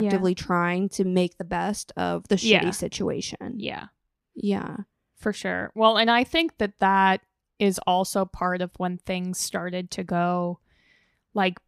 yeah. trying to make the best of the shitty yeah. situation. Yeah. Yeah. For sure. Well, and I think that that is also part of when things started to go like